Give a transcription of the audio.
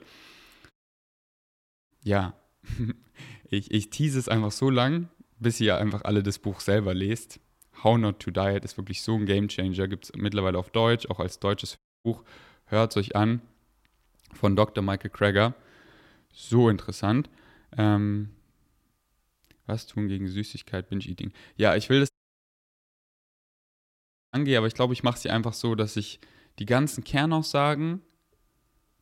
ja, ich, ich tease es einfach so lang, bis ihr einfach alle das Buch selber lest. How Not To Diet ist wirklich so ein Game Changer. Gibt es mittlerweile auf Deutsch, auch als deutsches Hörbuch. Hört es euch an von Dr. Michael Kregger. So interessant. Ähm, was tun gegen Süßigkeit, Binge Eating? Ja, ich will das angehe, aber ich glaube, ich mache sie einfach so, dass ich die ganzen Kernaussagen,